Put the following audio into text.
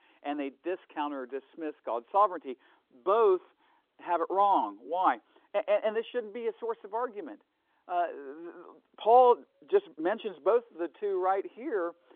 and they discount or dismiss God's sovereignty. Both. Have it wrong. Why? And, and this shouldn't be a source of argument. Uh, Paul just mentions both of the two right here